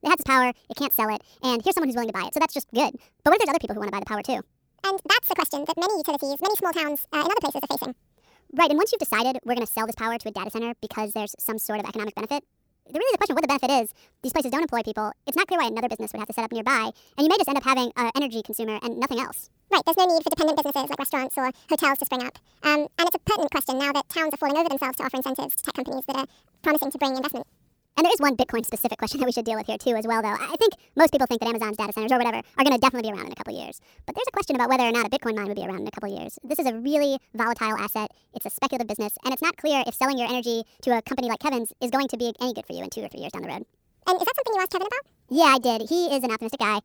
It has this power. It can't sell it. And here's someone who's willing to buy it. So that's just good. But what if there's other people who want to buy the power too? And that's a question that many utilities, many small towns uh, in other places are facing. Right. And once you've decided we're going to sell this power to a data center because there's some sort of economic benefit, there really is a question of what the benefit is. These places don't employ people. It's not clear why another business would have to set up nearby. And you may just end up having an uh, energy consumer and nothing else. Right. There's no need for dependent businesses like restaurants or hotels to spring up. Um, and it's a pertinent question now that towns are falling over themselves to offer incentives to tech companies that are promising to bring investment. And there is one Bitcoin specific question that we should deal with here, too, as well, though. I think most people think that Amazon's data centers or whatever are going to definitely be around in a couple of years. But there's a question about whether or not a Bitcoin mine would be around in a couple of years. This is a really volatile asset. It's a speculative business, and it's not clear if selling your energy to a company like Kevin's is going to be any good for you in two or three years down the road. And is that something you asked Kevin about? Yeah, I did. He is an optimistic guy